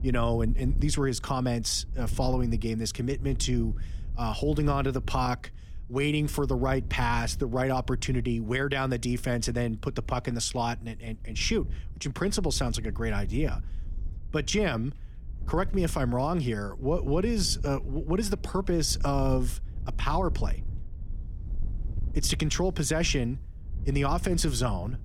you know, and and these were his comments uh, following the game, this commitment to uh, holding on the puck, waiting for the right pass, the right opportunity, wear down the defense, and then put the puck in the slot and and, and shoot, which in principle sounds like a great idea. But Jim, correct me if I'm wrong here. what what is uh, what is the purpose of a power play? It's to control possession in the offensive zone,